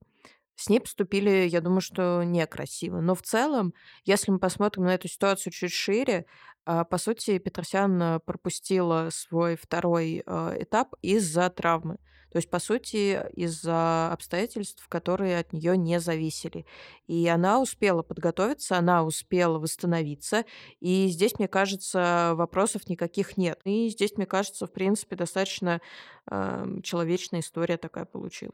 С ней поступили, я думаю, что некрасиво. Но в целом, если мы посмотрим на эту ситуацию чуть шире, по сути, Петросян пропустила свой второй э, этап из-за травмы. То есть, по сути, из-за обстоятельств, которые от нее не зависели. И она успела подготовиться, она успела восстановиться. И здесь, мне кажется, вопросов никаких нет. И здесь, мне кажется, в принципе, достаточно э, человечная история такая